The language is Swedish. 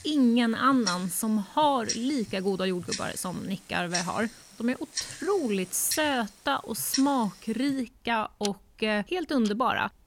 ingen annan som har lika goda jordgubbar som Nickarve har. De är otroligt söta och smakrika och helt underbara.